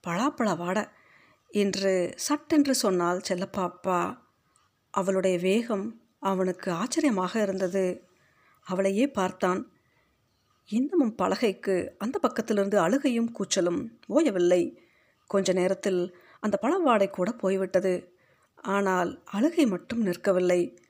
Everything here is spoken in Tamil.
பழாப்பழ வாட என்று சட்டென்று சொன்னால் செல்லப்பாப்பா அவளுடைய வேகம் அவனுக்கு ஆச்சரியமாக இருந்தது அவளையே பார்த்தான் இன்னமும் பலகைக்கு அந்த பக்கத்திலிருந்து அழுகையும் கூச்சலும் ஓயவில்லை கொஞ்ச நேரத்தில் அந்த பழ கூட போய்விட்டது ஆனால் அழுகை மட்டும் நிற்கவில்லை